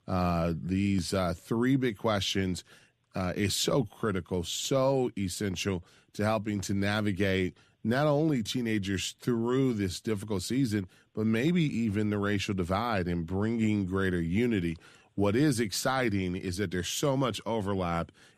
these uh, three big questions uh, is so critical, so essential to helping to navigate not only teenagers through this difficult season. But maybe even the racial divide and bringing greater unity. What is exciting is that there's so much overlap